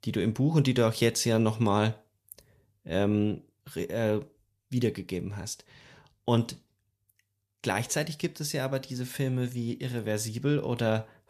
die du im Buch und die du auch jetzt ja noch mal ähm, re- äh, wiedergegeben hast. Und gleichzeitig gibt es ja aber diese Filme wie Irreversibel oder